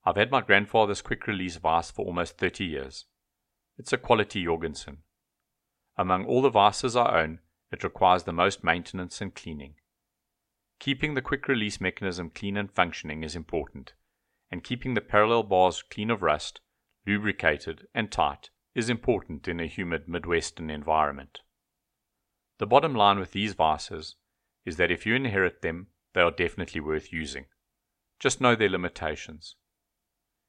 I've had my grandfather's quick release vice for almost 30 years. It's a quality Jorgensen. Among all the vices I own, it requires the most maintenance and cleaning. Keeping the quick release mechanism clean and functioning is important, and keeping the parallel bars clean of rust, lubricated, and tight is important in a humid Midwestern environment. The bottom line with these vices is that if you inherit them, they are definitely worth using. Just know their limitations.